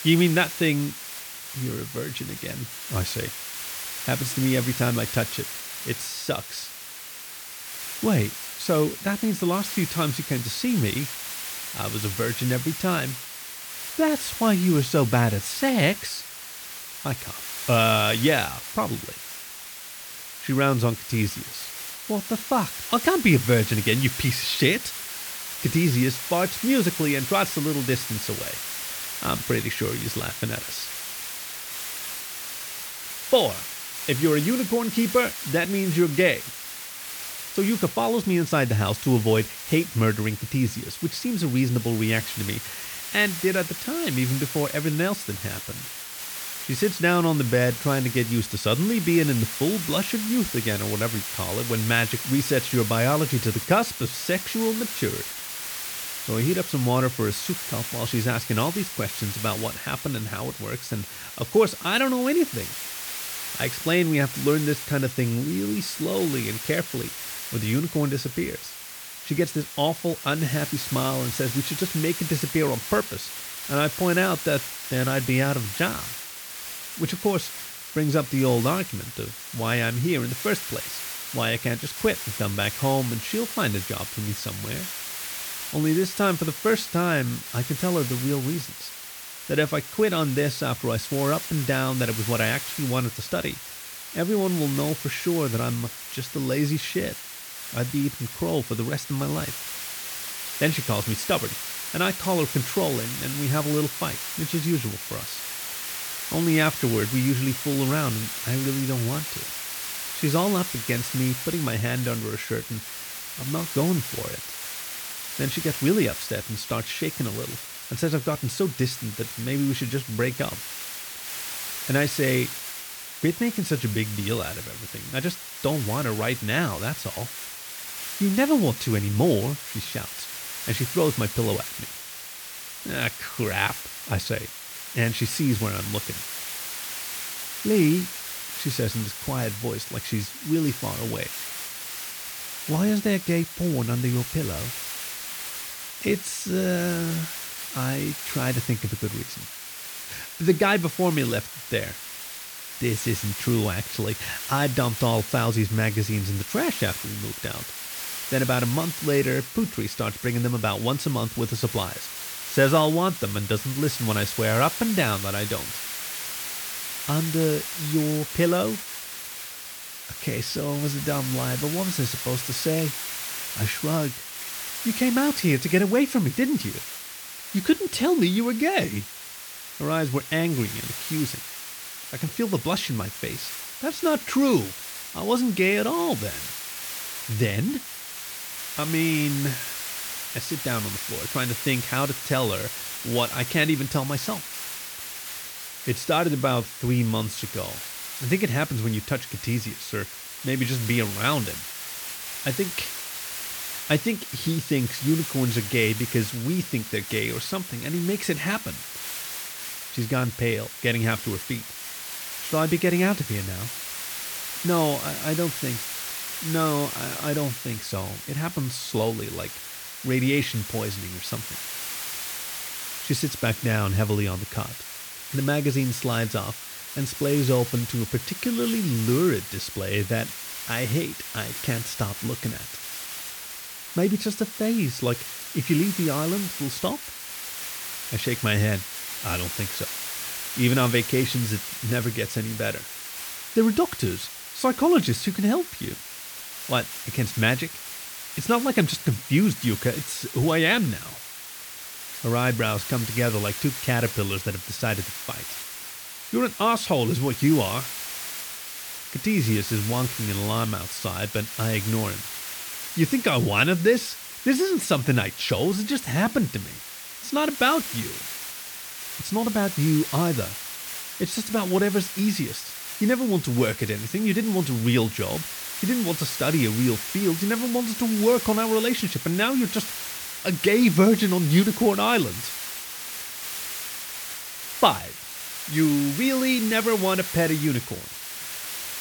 You mean that thing? You're a virgin again, I say. Happens to me every time I touch it. It sucks. Wait. So that means the last few times you came to see me, I was a virgin every time. That's why you were so bad at sex. I cough. Uh, yeah, probably. She rounds on Catesius. What the fuck? I can't be a virgin again, you piece of shit. Catesius farts musically and trots a little distance away. I'm pretty sure he's laughing at us. Four. If you're a unicorn keeper, that means you're gay. So, Yuka follows me inside the house to avoid hate murdering Ctesias, which seems a reasonable reaction to me, and did at the time, even before everything else that happened. She sits down on the bed, trying to get used to suddenly being in the full blush of youth again, or whatever you call it, when magic resets your biology to the cusp of sexual maturity. So, I heat up some water for a soup cup while she's asking all these questions about what happened and how it works, and of course, I don't know anything. I explain we have to learn this kind of thing really slowly and carefully. Where the unicorn disappears. She gets this awful, unhappy smile and says we should just make it disappear on purpose, and I point out that then I'd be out of a job. Which, of course, brings up the old argument of why I'm here in the first place, why I can't just quit and come back home and she'll find a job for me somewhere. Only this time, for the first time, I can tell her the real reasons. That if I quit on this after I swore up and down that it was what I actually wanted to study, everyone will know for sure that I'm just a lazy shit. I'd be eating crow for the rest of my life. Then she calls me stubborn, and I call her controlling, and we have a little fight, which is usual for us. Only afterward, we usually fool around, and I really don't want to. She's all up against me, putting my hand under her shirt, and I'm not going for it. Then she gets really upset and starts shaking a little, and says I've gotten so distant that maybe we should just break up. And I say, quit making such a big deal out of everything. I just don't want her right now, that's all. You never want to any more, she shouts, and she throws my pillow at me. Ah crap, I say, and she sees where I'm looking. Lee, she says in this quiet voice, like she's really far away, why is there gay porn under your pillow? It's uh I try to think of a good reason. The guy before me left it there. This isn't true, actually. I dumped all Fauzi's magazines in the trash after he moved out. Then about a month later, Putri starts bringing them about once a month with the supplies. Says I'll want them and doesn't listen when I swear up and down that I don't. Under your pillow? Okay, so it was a dumb lie, but what was I supposed to say? I shrug. You came out here to get away from me, didn't you? You couldn't tell me you were gay. Her eyes were angry and accusing. I can feel the blush in my face. That's not true. I wasn't gay at all then. Then? I mean I sit down on the floor trying to think how to tell her what I can't even tell myself. It started about 3 months ago. I think it happens when you touch Ctesias or maybe just be around him. I think I think he thinks unicorns are gay because we think they're gay or something and he makes it happen. She's gone pale, getting half to her feet. Should I be getting out of here now? No, I, I don't think so no I, I don't think so it happens slowly like radiation poisoning or something. she sits back down heavily on the cot the magazine slides off and splay's open to a particularly lurid display that i hate i can't stop looking at maybe just a phase like if you leave the island it'll stop i shake my head i don't think so even on vacations it never gets any better there are doctors psychologists who can help you. What, against magic? It's not like I'm just confused, Yuka, it's who I am now. Her eyebrows come together like two caterpillars that have decided to fight. You're an asshole, is what you are. Cartesius is wonking an alarm outside, but I ignore him. You think I wanted this? This isn't something I chose, it just happened to me. It's not about you. It's not about you either. It's just about whatever's easiest. You never want to work at anything. You didn't want a real job. You didn't want to study a real field. You never wanted to work on our relationship. And now you're just a gay virgin on Unicorn Island. Five. You really never want to pet a unicorn.